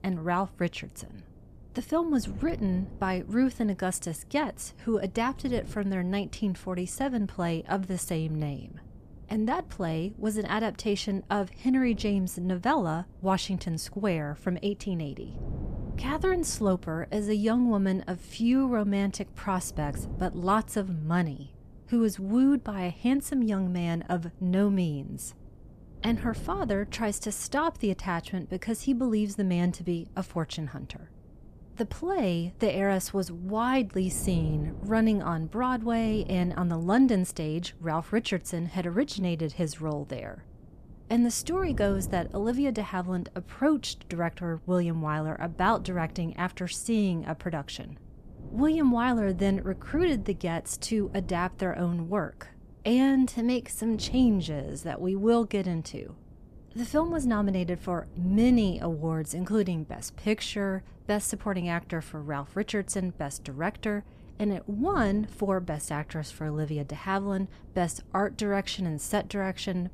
and Ralph Richardson. The film was written by Ruth and Augustus Getz, who adapted it from their 1947 play of the same name. And that play was an adaptation of Henry James' novella Washington Square from 1880. Catherine Sloper is a young woman of few romantic prospects, but lots of money. Who is wooed by a handsome young man of no means. And her father tries to stop the attachment because he believes the man to be a fortune hunter. The play, The Heiress, was widely seen, running on Broadway and on the London stage. Ralph Richardson had originated his role there. And the story goes that Olivia de Havilland approached director William Wyler about directing after seeing a production. William Wyler then recruited the gets to adapt their own work and to make some changes that we will get into. The film was nominated for many awards including Best Picture, Best Supporting Actor for Ralph Richardson, Best Director, and it won for Best Actress for Olivia de Havilland, Best Art Direction and Set Direction,